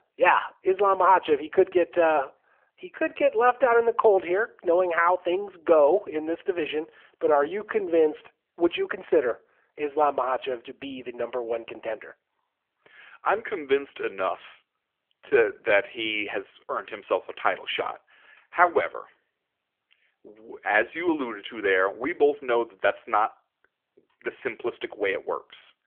yeah, Islam Makhachev, he could get. uh he could get left out in the cold here, knowing how things go in this division. But are you convinced? Would you consider Islam Mahachev to be the number one contender? I'm convinced enough to, that he has earned himself a title shot. However, as you alluded to there, we both know that that's not the simplistic way it works.